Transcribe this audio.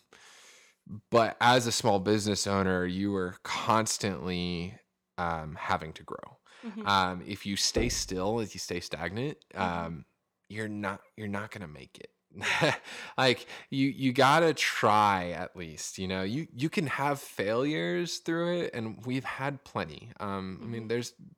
but as a small business owner you are constantly um, having to grow mm-hmm. um, if you stay still if you stay stagnant um, you're not you're not gonna make it like you you gotta try at least you know you you can have failures through it and we've had plenty um mm-hmm. i mean there's